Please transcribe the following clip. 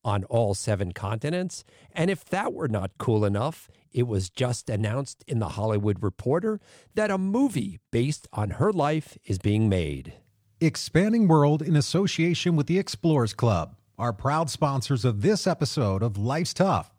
on all seven continents. And if that were not cool enough, it was just announced in The Hollywood Reporter that a movie based on her life is being made. Expanding World in association with the Explorers Club, our proud sponsors of this episode of Life's Tough,